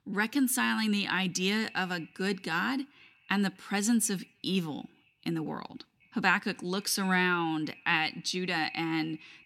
reconciling the idea of a good God and the presence of evil in the world. Habakkuk looks around at Judah and